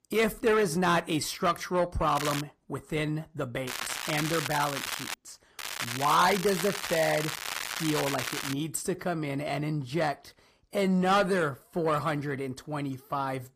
if there is not a structural problem within the banks and their balance sheets why does the fed feel like it needs to come in and inject another 425